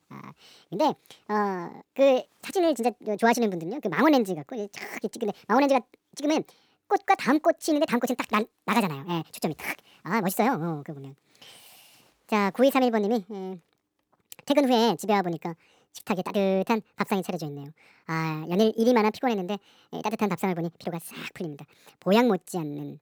아. 근데, 어, 그 사진을 진짜 좋아하시는 분들은요, 그 망원렌즈 갖고, 착, 찍는데 망원렌즈가 지금은 꽃과 다음 꽃이 있는데 다음 꽃은 딱난 나가잖아요. 예. 초점이 턱. 아, 멋있어요. 어, 그거 보면. 자, 9231번 님이 퇴근 후에 집에 와 보니까 식탁에 따뜻한 밥상이 차려져 있네요. 아, 연일 일이 많아 피곤했는데 따뜻한 밥상을 보니 피로가 싹 풀립니다. 보양 못지 않는